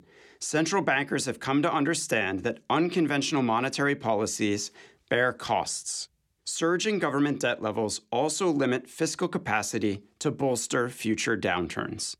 central bankers have come to understand that unconventional monetary policies bear costs. Surging government debt levels also limit fiscal capacity to bolster future downturns.